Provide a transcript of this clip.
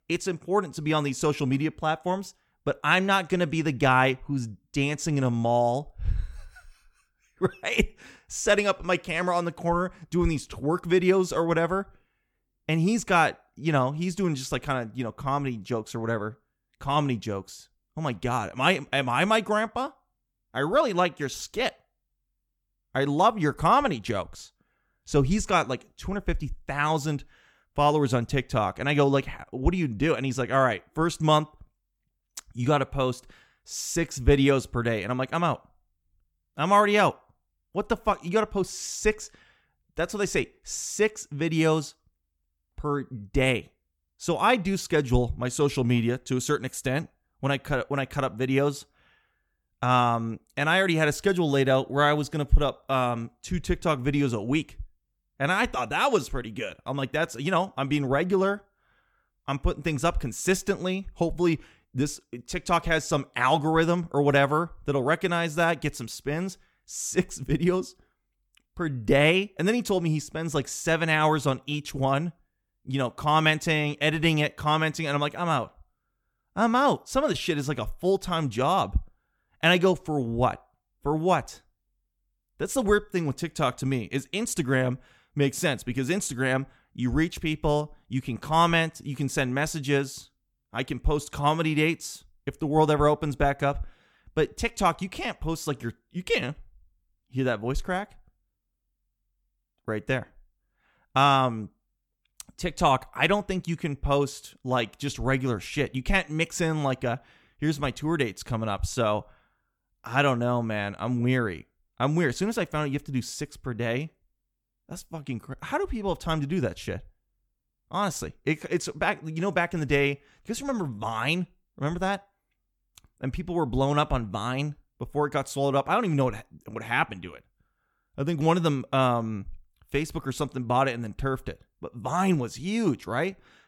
it's important to be on these social media platforms, but I'm not going to be the guy who's dancing in a mall, right? Setting up my camera on the corner, doing these twerk videos or whatever. And he's got you know he's doing just like kind of you know comedy jokes or whatever comedy jokes oh my god am i am i my grandpa i really like your skit i love your comedy jokes so he's got like 250,000 followers on TikTok and i go like what do you do and he's like all right first month you got to post six videos per day and i'm like i'm out i'm already out what the fuck you got to post six that's what they say six videos Per day, so I do schedule my social media to a certain extent when I cut when I cut up videos, um, and I already had a schedule laid out where I was going to put up um, two TikTok videos a week, and I thought that was pretty good. I'm like, that's you know, I'm being regular, I'm putting things up consistently. Hopefully, this TikTok has some algorithm or whatever that'll recognize that, get some spins. Six videos per day, and then he told me he spends like seven hours on each one you know commenting editing it commenting and i'm like i'm out i'm out some of the shit is like a full-time job and i go for what for what that's the weird thing with tiktok to me is instagram makes sense because instagram you reach people you can comment you can send messages i can post comedy dates if the world ever opens back up but tiktok you can't post like you're you can't hear that voice crack right there um TikTok, I don't think you can post like just regular shit. You can't mix in like a, uh, here's my tour dates coming up. So, I don't know, man. I'm weary. I'm weary. As soon as I found out you have to do six per day. That's fucking. Crazy. How do people have time to do that shit? Honestly, it, it's back. You know, back in the day, guys, remember Vine? Remember that? And people were blown up on Vine before it got swallowed up. I don't even know what what happened to it. I think one of them, um, Facebook or something, bought it and then turfed it. But Vine was huge, right?